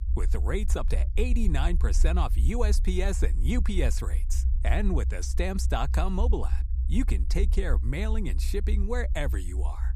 with rates up to 89% off USPS and UPS rates. And with the stamps.com mobile app, you can take care of mailing and shipping wherever you are.